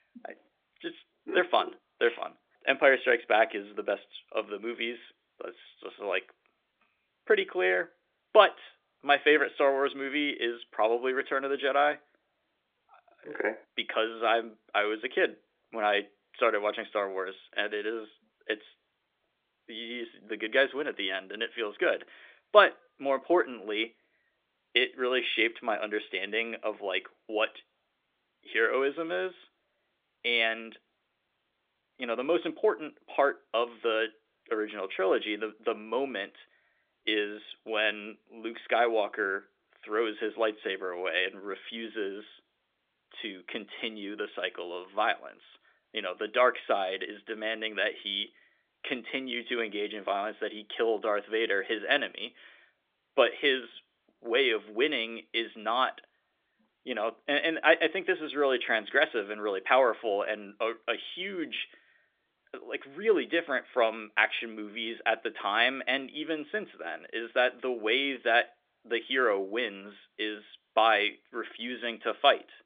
I just they're fun. They're fun. Empire Strikes Back is the best of the movies. That's just like pretty clear. But my favorite Star Wars movie is probably Return of the Jedi. Okay. Because I'm I was a kid when I started watching Star Wars, and it is it's you see the good guys win at the end, and it feels good. But more importantly, it really shaped my understanding of like what heroism is. And, you know, the most important part of the original trilogy, the, the moment, is when Luke Skywalker throws his lightsaber away and refuses to continue the cycle of violence. You know, the dark side is demanding that he continue to engage in violence, that he kill Darth Vader, his enemy. But his way of winning is not. You know, and, and I, I think this is really transgressive and really powerful, and a, a huge, like, really different from action movies at the time. And even since then, is that the way that the hero wins is by refusing to fight,